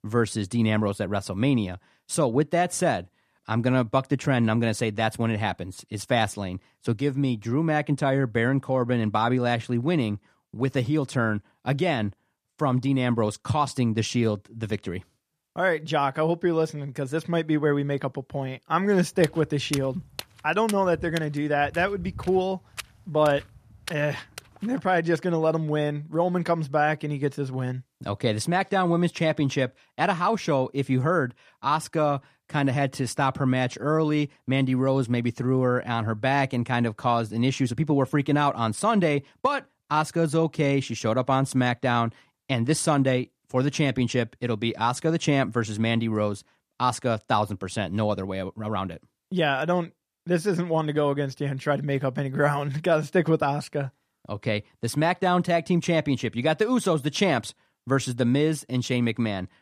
versus Dean Ambrose at WrestleMania. So with that said, I'm going to buck the trend. and I'm going to say that's when it happens, is fast lane. So give me Drew McIntyre, Baron Corbin, and Bobby Lashley winning with a heel turn again from Dean Ambrose, costing the Shield the victory. All right, Jock, I hope you're listening because this might be where we make up a point. I'm going to stick with the Shield. I don't know that they're going to do that. That would be cool, but eh, they're probably just going to let him win. Roman comes back and he gets his win. Okay, the SmackDown Women's Championship at a house show, if you heard, Asuka. Kind of had to stop her match early. Mandy Rose maybe threw her on her back and kind of caused an issue. So people were freaking out on Sunday, but Asuka's okay. She showed up on SmackDown. And this Sunday for the championship, it'll be Asuka the champ versus Mandy Rose. Asuka, 1000%. No other way around it. Yeah, I don't. This isn't one to go against you and try to make up any ground. Gotta stick with Asuka. Okay. The SmackDown Tag Team Championship. You got the Usos, the Champs. Versus The Miz and Shane McMahon.